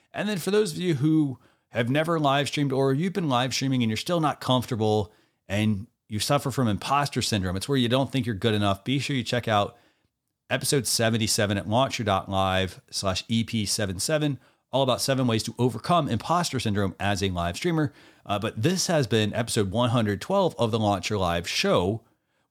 And then for those of you who have never live streamed or you've been live streaming and you're still not comfortable and you suffer from imposter syndrome, it's where you don't think you're good enough, be sure you check out episode 77 at launcher.live slash EP77, all about seven ways to overcome imposter syndrome as a live streamer. Uh, but this has been episode 112 of the Launcher Live Show.